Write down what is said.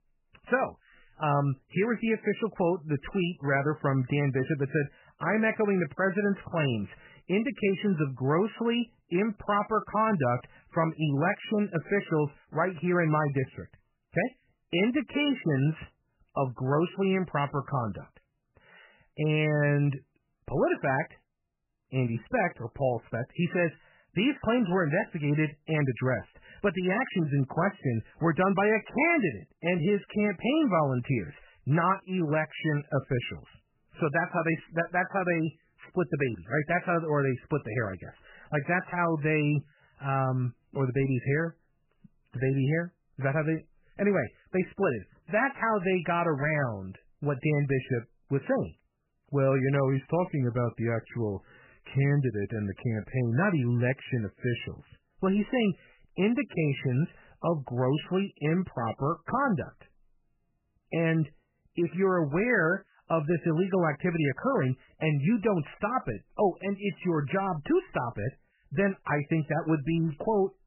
so um, here is the official quote the tweet rather from dan bishop that said i'm echoing the president's claims indications of grossly improper conduct from election officials right here in my district okay indications of grossly improper conduct. And Politifact, Andy Spect or Paul Spect, he says these claims were investigated and addressed, but the actions in question were done by a candidate and his campaign volunteers, not election officials. So that's how they that, that's how they split the baby, right? That's how they, or they split the hair, I guess. Like that's how they um or the baby's hair, the baby hair? Is that how they Anyway, they split it. That's how they got around what Dan Bishop was saying. Well, you know, he's talking about the actual candidate and the campaign, not election officials. Well, he's saying indications of grossly improper conduct. And if you're aware of this illegal activity occurring and you don't stop it, oh, and it's your job to stop it, then I think that would be, quote,